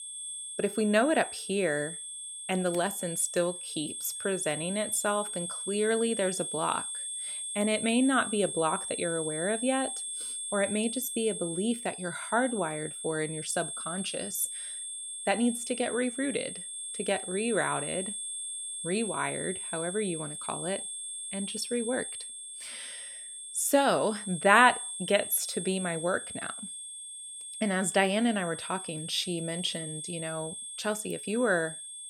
But if we know it up here and the lesson still keeps presenting itself, then clearly there's a block. And it may not be a block that you're aware of yet, or it may just be a belief that you're hardwired for in your subconscious that needs to get rerouted, to get rerouted, rewired, however you want to call it, and just reworked. So that gets to be my work now. And as Diane and I were talking, she mentioned, you know, Chelsea, if you were